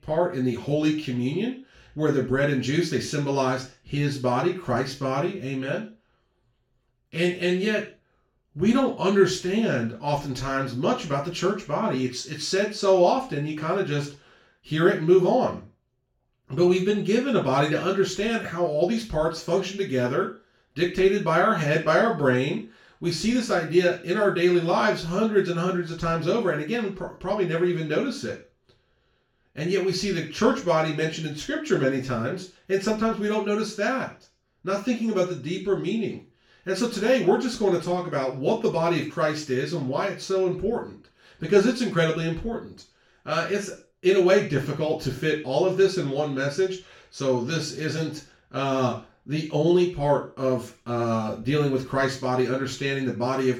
part in the holy communion where the bread and juice, they symbolize his body, Christ's body. Amen. And, and yet we don't understand oftentimes much about the church body. It's it's said so often, you kind of just hear it and move on. But we've been given a body to understand how all these parts function together, dictated by our head, by our brain. We see this idea in our daily lives hundreds and hundreds of times over. And again, we pr- probably never even notice it. And yet, we see the church body mentioned in scripture many times, and sometimes we don't notice that, not thinking about the deeper meaning. And so, today, we're just going to talk about what the body of Christ is and why it's so important, because it's incredibly important. Uh, it's, in a way, difficult to fit all of this in one message, so this isn't. Uh, the only part of uh, dealing with Christ's body, understanding the body of